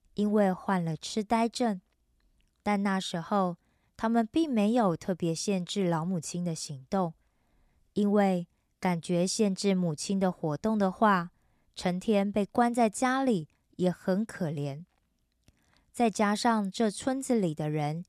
因为患了痴呆症。但那时候，他们并没有特别限制老母亲的行动，因为感觉限制母亲的活动的话，成天被关在家里也很可怜。再加上这村子里的人